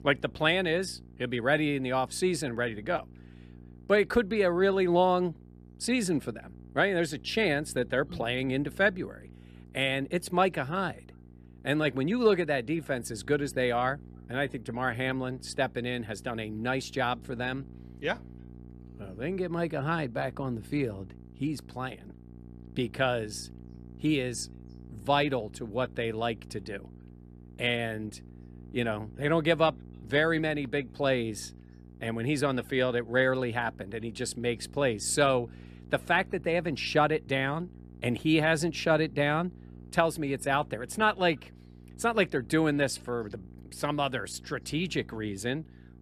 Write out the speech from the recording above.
Like, the plan is he'll be ready in the offseason, ready to go. But it could be a really long season for them, right? There's a chance that they're playing into February. And it's Micah Hyde. And, like, when you look at that defense, as good as they are, and I think Jamar Hamlin stepping in has done a nice job for them. Yeah. Well, they can get Micah Hyde back on the field. He's playing because he is vital to what they like to do and you know they don't give up very many big plays and when he's on the field it rarely happened and he just makes plays so the fact that they haven't shut it down and he hasn't shut it down tells me it's out there it's not like it's not like they're doing this for the, some other strategic reason